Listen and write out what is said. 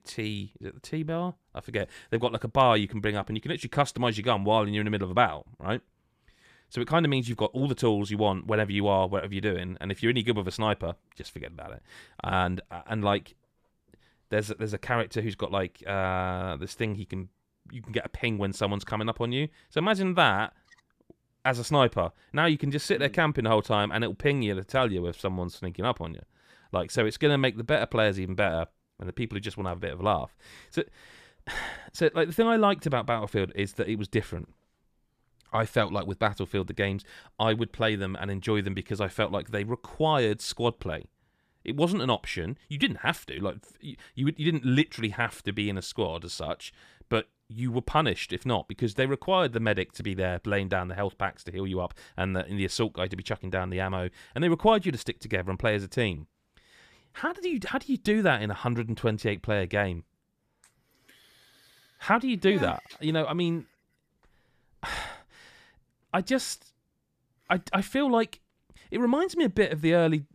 The T bar? I forget. They've got like a bar you can bring up and you can actually customize your gun while you're in the middle of a battle, right? So it kind of means you've got all the tools you want, whenever you are, whatever you're doing. And if you're any good with a sniper, just forget about it. And and like, there's there's a character who's got like uh, this thing he can, you can get a ping when someone's coming up on you. So imagine that as a sniper. Now you can just sit there camping the whole time, and it'll ping you to tell you if someone's sneaking up on you. Like so, it's gonna make the better players even better, and the people who just want to have a bit of a laugh. So, so like the thing I liked about Battlefield is that it was different. I felt like with Battlefield the games I would play them and enjoy them because I felt like they required squad play. It wasn't an option, you didn't have to, like you, you you didn't literally have to be in a squad as such, but you were punished if not because they required the medic to be there laying down the health packs to heal you up and the, and the assault guy to be chucking down the ammo and they required you to stick together and play as a team. How do you how do you do that in a 128 player game? How do you do that? You know, I mean I just i I feel like it reminds me a bit of the early